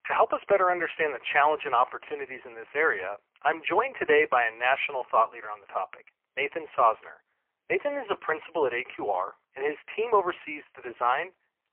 To help us better understand the challenge and opportunities in this area, I'm joined today by a national thought leader on the topic, Nathan Sosner. Nathan is a principal at AQR, and his team oversees the design,